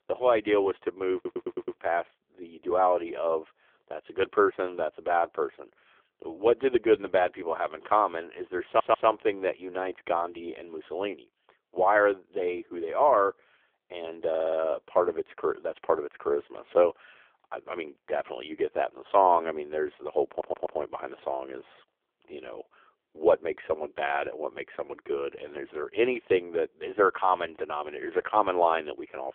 the whole idea was to move past the duality of that's a good person that's a bad person what do the good and the bad people have in common is there something that unites gandhi and mussolini why are they who they are and uh, part of its, that's part of its charisma so i mean definitely you get that in the song i mean there's the whole point behind the song is you know what makes someone bad and what makes someone good and is there anything that is there a common denominator is there a common line that we can all